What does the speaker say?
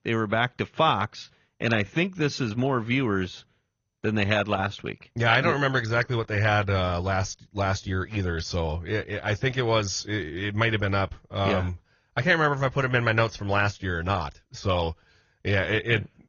they were back to fox and I think this is more viewers than they had last week. Yeah, I don't remember exactly what they had uh, last last year either. So it, it, I think it was. It, it might have been up. Um, yeah. I can't remember if I put them in my notes from last year or not. So yeah, it. it,